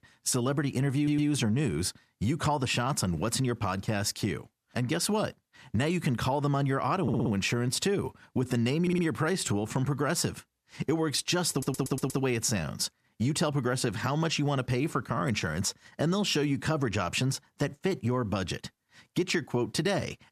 celebrity interviews or news, you call the shots on what's in your podcast queue. And guess what? Now you can call them on your auto insurance too with the Name Your Price tool from Progressive. It works just the way it sounds. You tell Progressive how much you want to pay for car insurance, and they'll show you coverage options that fit your budget. Get your quote today